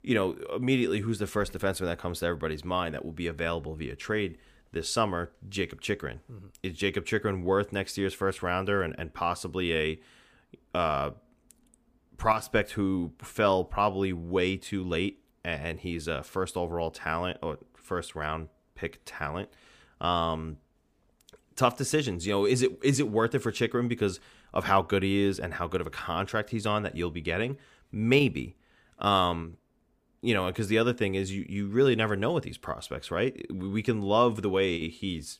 you know, immediately who's the first defenseman that comes to everybody's mind that will be available via trade this summer? Jacob Chickren. Mm-hmm. Is Jacob Chickren worth next year's first rounder and, and possibly a uh, prospect who fell probably way too late and he's a first overall talent or first round pick talent? Um, tough decisions. You know, is it is it worth it for Chickering because of how good he is and how good of a contract he's on that you'll be getting? Maybe. Um, you know, because the other thing is, you you really never know with these prospects, right? We can love the way he's